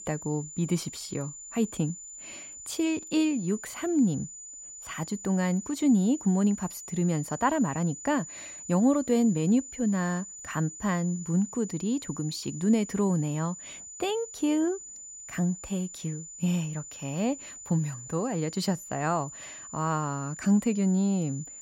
믿으십시오. 화이팅! 7163님. 4주 동안 꾸준히 굿모닝 팝스 들으면서 따라 말하니까 영어로 된 메뉴표나 간판, 문구들이 조금씩 눈에 들어오네요. 땡큐, 강태규. 예, 이렇게 본명도 알려주셨어요. 아, 강태규님.